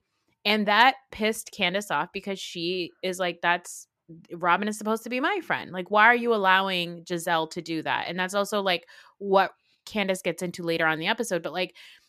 and that pissed candace off because she is like that's robin is supposed to be my friend like why are you allowing giselle to do that and that's also like what candace gets into later on in the episode but like